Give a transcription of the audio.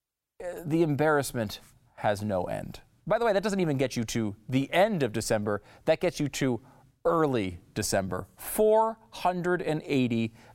The embarrassment has no end. By the way, that doesn't even get you to the end of December, that gets you to early December